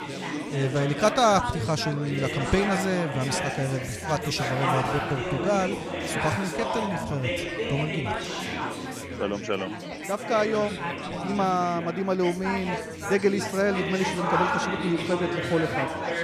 ולקראת הפתיחה של הקמפיין הזה והמשחק הערב בפרט, תשע ורבע בפורטוגל, שוחחנו עם קפטן הנבחרת, תומר גינת. שלום, שלום. דווקא היום, עם המדים הלאומיים, דגל ישראל, נדמה לי שזה מקבל חשיבות מיוחדת לכל אחד.